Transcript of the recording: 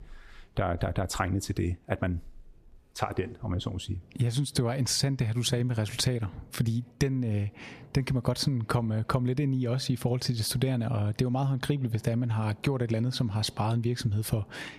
der, der, der er trængt til det, at man tager den, om man så må sige. Jeg synes, det var interessant, det her, du sagde med resultater, fordi den, øh, den kan man godt sådan komme, komme lidt ind i også i forhold til de studerende, og det er jo meget håndgribeligt, hvis det er, man har gjort et eller andet, som har sparet en virksomhed for